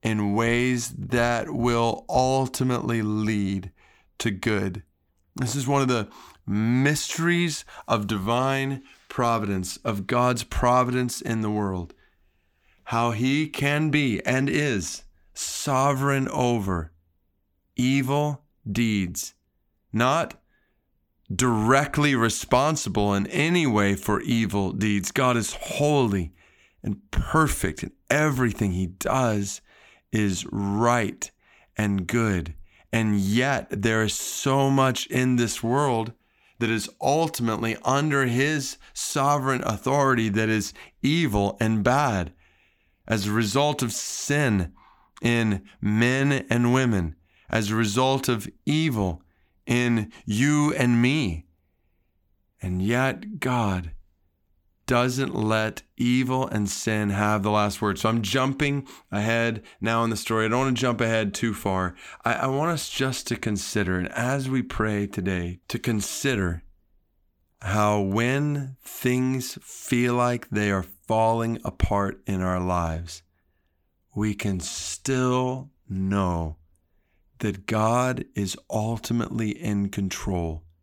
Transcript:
in ways that will ultimately lead to good. This is one of the mysteries of divine providence, of God's providence in the world. How he can be and is sovereign over evil deeds, not. Directly responsible in any way for evil deeds. God is holy and perfect, and everything He does is right and good. And yet, there is so much in this world that is ultimately under His sovereign authority that is evil and bad. As a result of sin in men and women, as a result of evil. In you and me. And yet God doesn't let evil and sin have the last word. So I'm jumping ahead now in the story. I don't want to jump ahead too far. I, I want us just to consider, and as we pray today, to consider how when things feel like they are falling apart in our lives, we can still know. That God is ultimately in control.